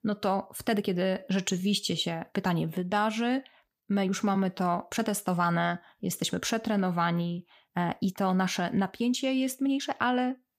no to wtedy, kiedy rzeczywiście się pytanie wydarzy, my już mamy to przetestowane, jesteśmy przetrenowani, i to nasze napięcie jest mniejsze, ale